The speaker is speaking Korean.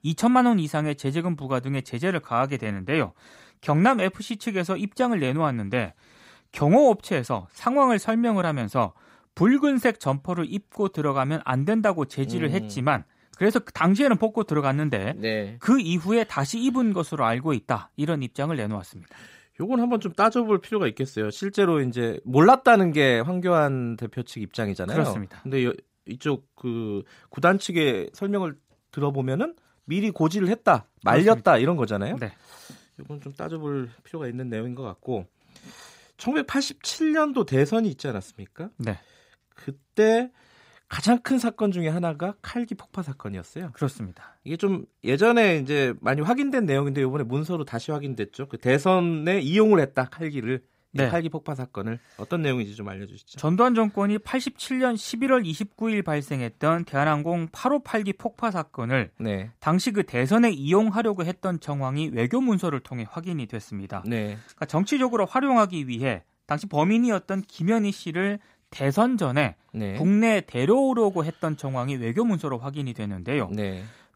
2천만 원 이상의 제재금 부과 등의 제재를 가하게 되는데요 경남FC 측에서 입장을 내놓았는데 경호업체에서 상황을 설명을 하면서 붉은색 점퍼를 입고 들어가면 안 된다고 제지를 음. 했지만 그래서 당시에는 벗고 들어갔는데 네. 그 이후에 다시 입은 것으로 알고 있다 이런 입장을 내놓았습니다. 이건 한번 좀 따져볼 필요가 있겠어요. 실제로 이제 몰랐다는 게 황교안 대표 측 입장이잖아요. 그렇습니다. 근데 이쪽 그 구단 측의 설명을 들어보면 미리 고지를 했다 말렸다 그렇습니다. 이런 거잖아요. 네. 이건 좀 따져볼 필요가 있는 내용인 것 같고 1987년도 대선이 있지 않았습니까? 네. 그때 가장 큰 사건 중에 하나가 칼기 폭파 사건이었어요. 그렇습니다. 이게 좀 예전에 이제 많이 확인된 내용인데 이번에 문서로 다시 확인됐죠. 그 대선에 이용을 했다 칼기를 네. 팔기 폭파 사건을 어떤 내용인지 좀 알려주시죠 전두환 정권이 87년 11월 29일 발생했던 대한항공 8호 8기 폭파 사건을 네. 당시 그 대선에 이용하려고 했던 정황이 외교문서를 통해 확인이 됐습니다 네. 그러니까 정치적으로 활용하기 위해 당시 범인이었던 김현희 씨를 대선 전에 네. 국내에 데려오려고 했던 정황이 외교문서로 확인이 되는데요 네.